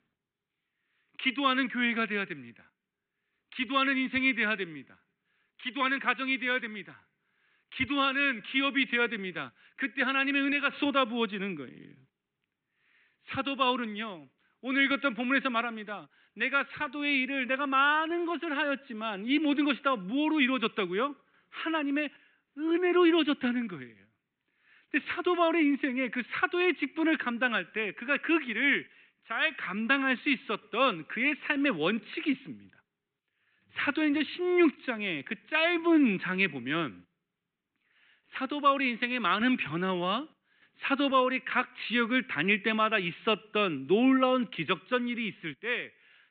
기도하는 교회가 되어야 됩니다. 기도하는 인생이 되어야 됩니다. 기도하는 가정이 되어야 됩니다. 기도하는 기업이 되어야 됩니다. 그때 하나님의 은혜가 쏟아 부어지는 거예요. 사도 바울은요. 오늘 읽었던 본문에서 말합니다. 내가 사도의 일을 내가 많은 것을 하였지만 이 모든 것이 다 무엇으로 이루어졌다고요? 하나님의 은혜로 이루어졌다는 거예요. 근데 사도 바울의 인생에 그 사도의 직분을 감당할 때 그가 그 길을 잘 감당할 수 있었던 그의 삶의 원칙이 있습니다. 사도행전 16장에 그 짧은 장에 보면 사도 바울의 인생의 많은 변화와 사도 바울이 각 지역을 다닐 때마다 있었던 놀라운 기적전 일이 있을 때